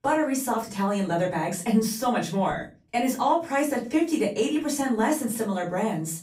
buttery soft Italian leather bags, and so much more. And is all priced at fifty to eighty percent less than similar brands.